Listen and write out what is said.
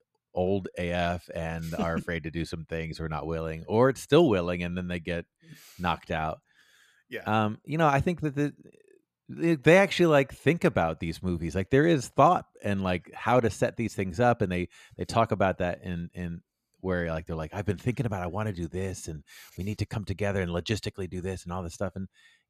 old AF and are afraid to do some things or not willing, or it's still willing and then they get knocked out. Yeah. Um, you know, I think that the they actually like think about these movies like there is thought and like how to set these things up and they they talk about that in in where like they're like i've been thinking about i want to do this and we need to come together and logistically do this and all this stuff and